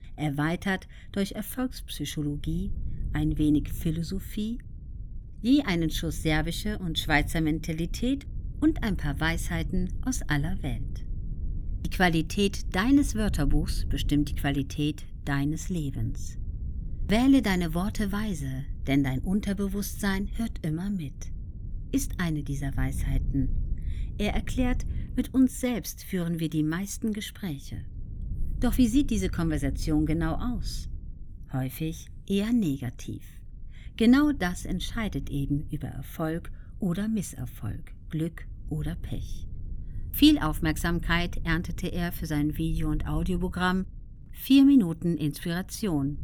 erweitert durch Erfolgspsychologie, ein wenig Philosophie, je einen Schuss serbische und Schweizer Mentalität und ein paar Weisheiten aus aller Welt. Die Qualität deines Wörterbuchs bestimmt die Qualität deines Lebens. Wähle deine Worte weise, denn dein Unterbewusstsein hört immer mit. Ist eine dieser Weisheiten. Er erklärt, mit uns selbst führen wir die meisten Gespräche. Doch wie sieht diese Konversation genau aus? Häufig eher negativ. Genau das entscheidet eben über Erfolg oder Misserfolg. Glück oder Pech. Viel Aufmerksamkeit erntete er für sein Video- und Audioprogramm 4 Minuten Inspiration,